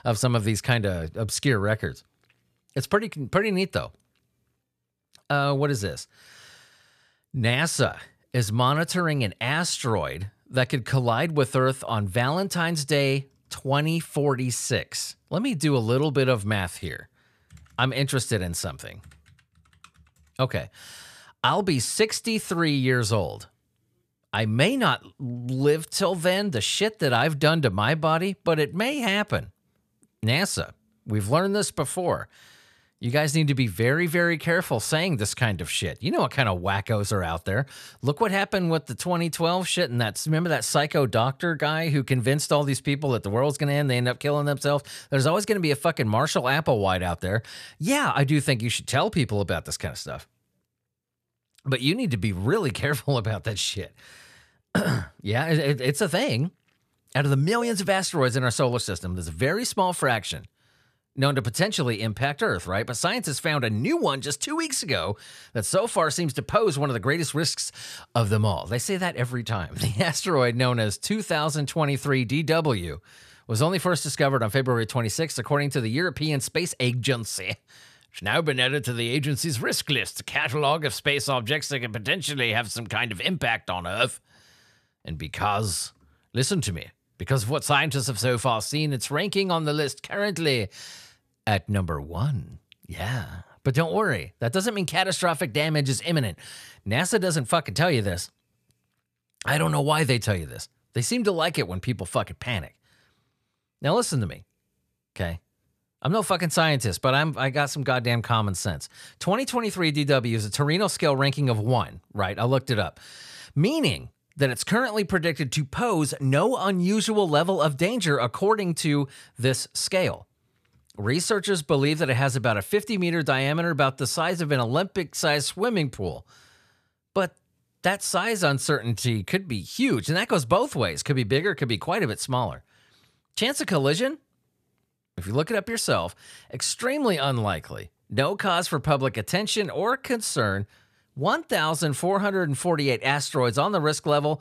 of some of these kind of obscure records. It's pretty, pretty neat though. Uh, what is this? NASA is monitoring an asteroid that could collide with Earth on Valentine's Day. 2046. Let me do a little bit of math here. I'm interested in something. Okay. I'll be 63 years old. I may not live till then, the shit that I've done to my body, but it may happen. NASA, we've learned this before. You guys need to be very, very careful saying this kind of shit. You know what kind of wackos are out there. Look what happened with the 2012 shit. And that's remember that psycho doctor guy who convinced all these people that the world's going to end. They end up killing themselves. There's always going to be a fucking Marshall Applewhite out there. Yeah, I do think you should tell people about this kind of stuff. But you need to be really careful about that shit. yeah, it, it, it's a thing. Out of the millions of asteroids in our solar system, there's a very small fraction. Known to potentially impact Earth, right? But scientists found a new one just two weeks ago that so far seems to pose one of the greatest risks of them all. They say that every time. The asteroid known as 2023 DW was only first discovered on February 26th, according to the European Space Agency. It's now been added to the agency's risk list, a catalog of space objects that could potentially have some kind of impact on Earth. And because, listen to me, because of what scientists have so far seen, its ranking on the list currently at number 1. Yeah. But don't worry. That doesn't mean catastrophic damage is imminent. NASA doesn't fucking tell you this. I don't know why they tell you this. They seem to like it when people fucking panic. Now listen to me. Okay. I'm no fucking scientist, but I'm I got some goddamn common sense. 2023 DW is a Torino scale ranking of 1, right? I looked it up. Meaning that it's currently predicted to pose no unusual level of danger according to this scale. Researchers believe that it has about a 50 meter diameter, about the size of an Olympic sized swimming pool. But that size uncertainty could be huge, and that goes both ways. Could be bigger, could be quite a bit smaller. Chance of collision? If you look it up yourself, extremely unlikely. No cause for public attention or concern. 1,448 asteroids on the risk level